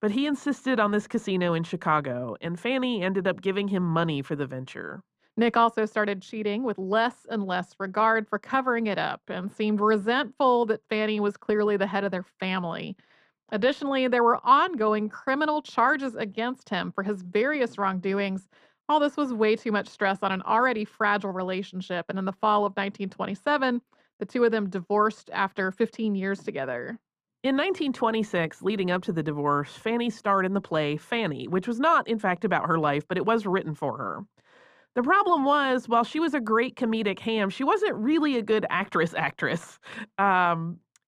but he insisted on this casino in Chicago and Fanny ended up giving him money for the venture nick also started cheating with less and less regard for covering it up and seemed resentful that Fanny was clearly the head of their family additionally there were ongoing criminal charges against him for his various wrongdoings all this was way too much stress on an already fragile relationship and in the fall of 1927 the two of them divorced after 15 years together in 1926, leading up to the divorce, Fanny starred in the play *Fanny*, which was not, in fact, about her life, but it was written for her. The problem was, while she was a great comedic ham, she wasn't really a good actress. Actress, um,